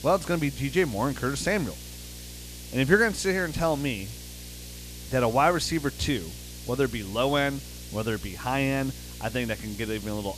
Well, it's going to be DJ Moore and Curtis Samuel. And if you're going to sit here and tell me that a wide receiver two, whether it be low end, whether it be high end, I think that can get even a little